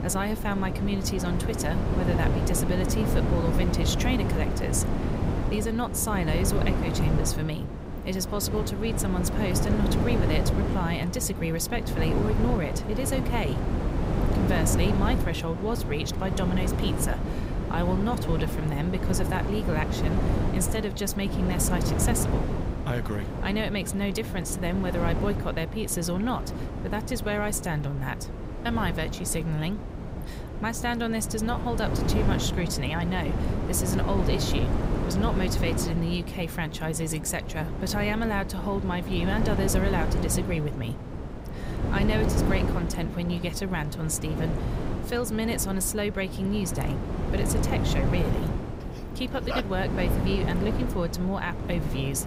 as I have found my communities on Twitter, whether that be disability, football, or vintage trainer collectors. These are not silos or echo chambers for me. It is possible to read someone's post and not agree with it, reply and disagree respectfully, or ignore it. It is okay conversely my threshold was reached by domino's pizza i will not order from them because of that legal action instead of just making their site accessible i agree i know it makes no difference to them whether i boycott their pizzas or not but that is where i stand on that am i virtue signalling my stand on this does not hold up to too much scrutiny i know this is an old issue was not motivated in the uk franchises etc but i am allowed to hold my view and others are allowed to disagree with me I know it is great content when you get a rant on Stephen, Phil's minutes on a slow-breaking news day, but it's a tech show, really. Keep up the good work, both of you, and looking forward to more app overviews,